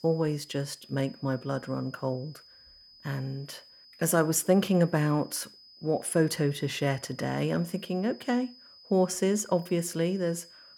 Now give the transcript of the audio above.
always just make my blood run cold. And as I was thinking about what photo to share today, I'm thinking, okay, horses, obviously, there's